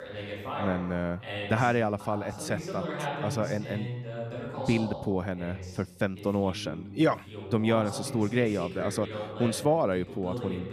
Men eh, det här är i alla fall ett sätt att... Alltså en, en bild på henne för 15 år sedan. Ja. De gör en så stor grej av det. Alltså, hon svarar ju på